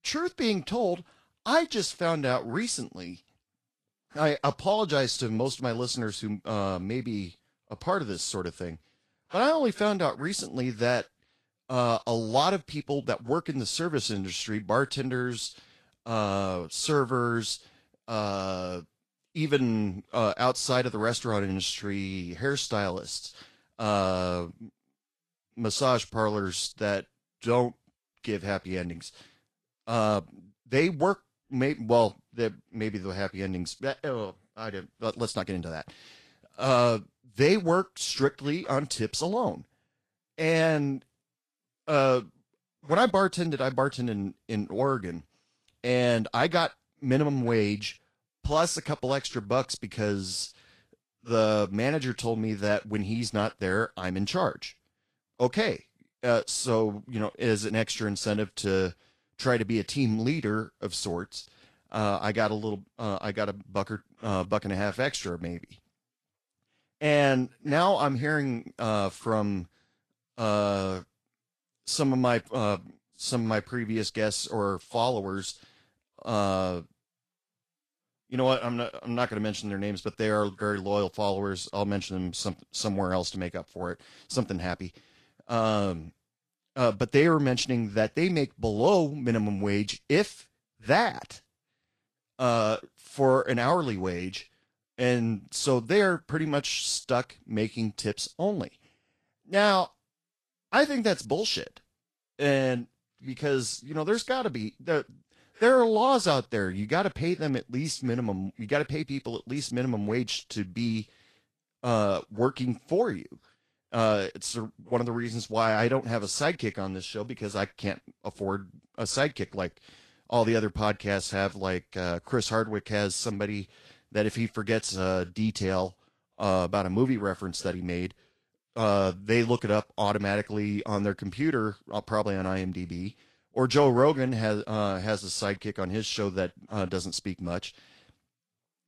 truth being told, I just found out recently, I apologize to most of my listeners who uh, may be a part of this sort of thing, but I only found out recently that uh, a lot of people that work in the service industry, bartenders, uh, servers, uh, even uh, outside of the restaurant industry, hairstylists, uh, massage parlors that don't give happy endings, uh, they work. May, well, they, maybe the happy endings. But, oh, I didn't, Let's not get into that. Uh, they work strictly on tips alone. And uh, when I bartended, I bartended in, in Oregon, and I got minimum wage plus a couple extra bucks because the manager told me that when he's not there, I'm in charge. Okay, uh, so you know is an extra incentive to. Try to be a team leader of sorts. Uh, I got a little, uh, I got a buck or uh, buck and a half extra, maybe. And now I'm hearing, uh, from, uh, some of my, uh, some of my previous guests or followers. Uh, you know what? I'm not, I'm not going to mention their names, but they are very loyal followers. I'll mention them some somewhere else to make up for it. Something happy. Um, uh, but they were mentioning that they make below minimum wage, if that, uh, for an hourly wage. And so they're pretty much stuck making tips only. Now, I think that's bullshit. And because, you know, there's got to be, the there are laws out there. You got to pay them at least minimum. You got to pay people at least minimum wage to be uh, working for you. Uh, it's one of the reasons why I don't have a sidekick on this show because I can't afford a sidekick like all the other podcasts have. Like uh, Chris Hardwick has somebody that if he forgets a uh, detail uh, about a movie reference that he made, uh, they look it up automatically on their computer, probably on IMDb. Or Joe Rogan has uh, has a sidekick on his show that uh, doesn't speak much